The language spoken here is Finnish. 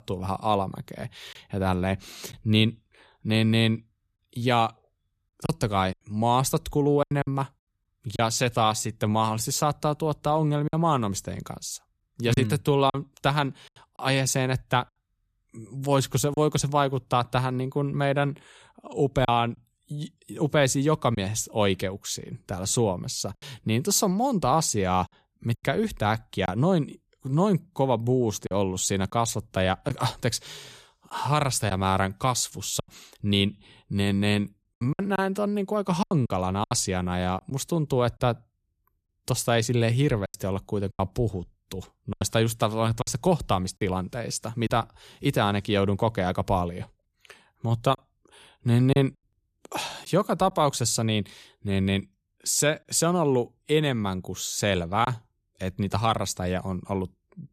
vähän alamäkeen ja tälleen. Niin, niin, niin. Ja totta kai maastot kuluu enemmän ja se taas sitten mahdollisesti saattaa tuottaa ongelmia maanomistajien kanssa. Ja mm. sitten tullaan tähän aiheeseen, että voisiko se, voiko se vaikuttaa tähän niin kuin meidän upeaan, upeisiin jokamiesoikeuksiin täällä Suomessa. Niin tuossa on monta asiaa, mitkä yhtäkkiä noin, noin kova boosti ollut siinä äh, anteeksi, harrastajamäärän kasvussa, niin, niin, niin mä näen ton niin aika hankalana asiana ja musta tuntuu, että tuosta ei sille hirveästi olla kuitenkaan puhuttu noista just tällaista kohtaamistilanteista, mitä itse ainakin joudun kokea aika paljon. Mutta niin, niin joka tapauksessa niin, niin, niin se, se, on ollut enemmän kuin selvää, että niitä harrastajia on ollut